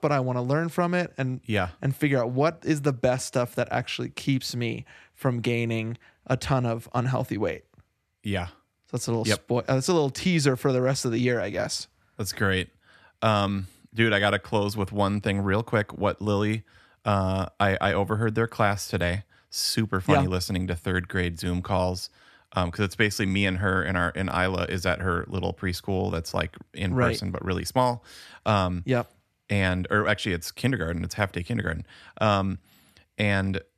but I want to learn from it and, yeah, and figure out what is the best stuff that actually keeps me from gaining a ton of unhealthy weight. Yeah. So that's a little, yep. spo- that's a little teaser for the rest of the year, I guess. That's great. Um, Dude, I got to close with one thing real quick. What Lily, uh I, I overheard their class today. Super funny yeah. listening to third grade zoom calls. Um, Cause it's basically me and her and our, and Isla is at her little preschool. That's like in person, right. but really small. Um, yep. And, or actually it's kindergarten. It's half day kindergarten. Um, and